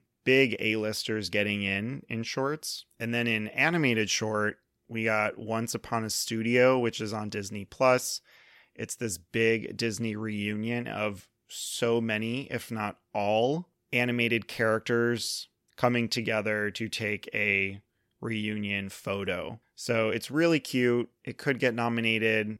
big A-listers getting in in shorts. And then in animated short, we got Once Upon a Studio, which is on Disney Plus. It's this big Disney reunion of so many, if not all, animated characters coming together to take a reunion photo. So it's really cute. It could get nominated.